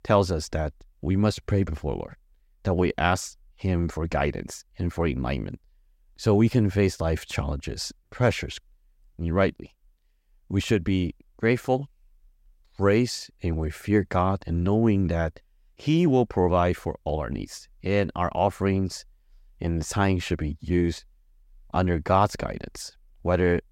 tells us that we must pray before the lord that we ask him for guidance and for enlightenment so we can face life challenges, pressures, rightly. We should be grateful, praise, and we fear God and knowing that He will provide for all our needs and our offerings and signs should be used under God's guidance, whether